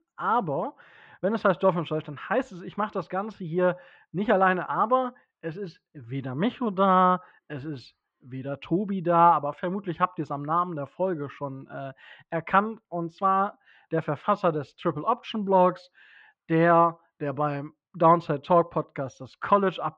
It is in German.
Aber wenn es heißt Dolphins Drive, dann heißt es, ich mache das Ganze hier nicht alleine, aber. Es ist weder Micho da, es ist weder Tobi da, aber vermutlich habt ihr es am Namen der Folge schon äh, erkannt. Und zwar der Verfasser des Triple Option Blogs, der, der beim Downside Talk-Podcast das